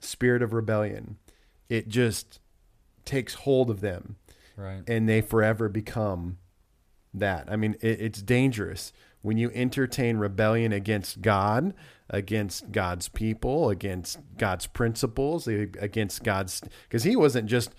spirit of rebellion, it just takes hold of them, right. and they forever become that. I mean, it, it's dangerous when you entertain rebellion against God, against God's people, against God's principles, against God's because He wasn't just